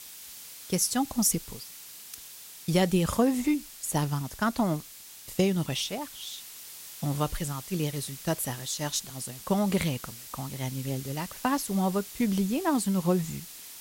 Question qu'on s'est posée. Il y a des revues savantes. Quand on fait une recherche, on va présenter les résultats de sa recherche dans un congrès comme le congrès annuel de l'ACFAS ou on va publier dans une revue.